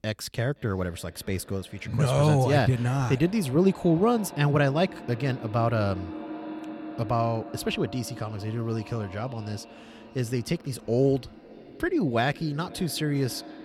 x character or whatever so, like space goes future no, quest presents I yeah they did not. they did these really cool runs and what i like again about um about especially with dc comics they do a really killer job on this is they take these old pretty wacky not too serious